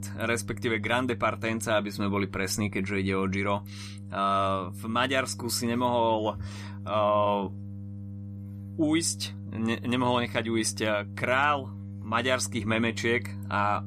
respektíve Grande Partenca, aby sme boli presní, keďže ide o Giro, uh, v Maďarsku si nemohol uísť, uh, ne- nemohol nechať ujsť král maďarských memečiek a